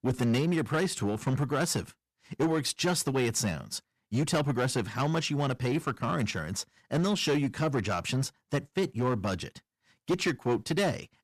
with the name your price tool from progressive it works just the way it sounds. You tell Progressive how much you want to pay for car insurance, and they'll show you coverage options that fit your budget. Get your quote today